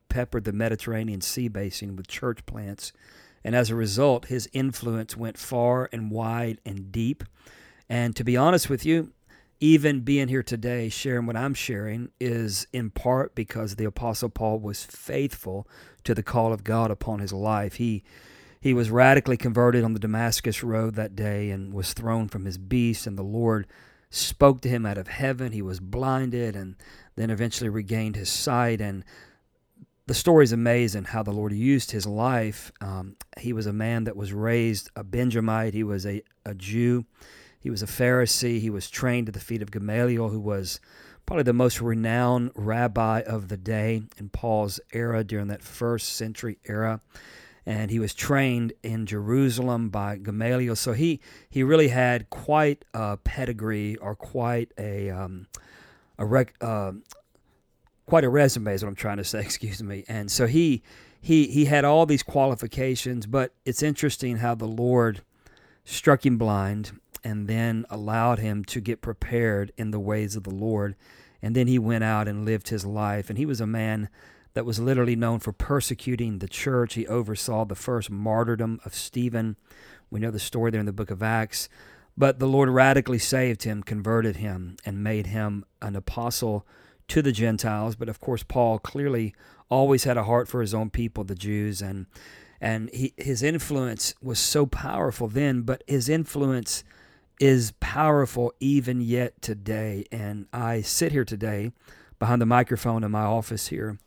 peppered the Mediterranean sea basin with church plants and as a result his influence went far and wide and deep and to be honest with you even being here today sharing what i'm sharing is in part because the apostle paul was faithful to the call of god upon his life he he was radically converted on the damascus road that day and was thrown from his beast and the lord spoke to him out of heaven he was blinded and then eventually regained his sight and the story is amazing how the Lord used his life. Um, he was a man that was raised a Benjamite. He was a, a Jew. He was a Pharisee. He was trained at the feet of Gamaliel, who was probably the most renowned rabbi of the day in Paul's era during that first century era. And he was trained in Jerusalem by Gamaliel. So he, he really had quite a pedigree or quite a. Um, a rec, uh, quite a resume is what i'm trying to say excuse me and so he he he had all these qualifications but it's interesting how the lord struck him blind and then allowed him to get prepared in the ways of the lord and then he went out and lived his life and he was a man that was literally known for persecuting the church he oversaw the first martyrdom of stephen we know the story there in the book of acts but the lord radically saved him converted him and made him an apostle to the gentiles but of course Paul clearly always had a heart for his own people the Jews and and he, his influence was so powerful then but his influence is powerful even yet today and i sit here today behind the microphone in my office here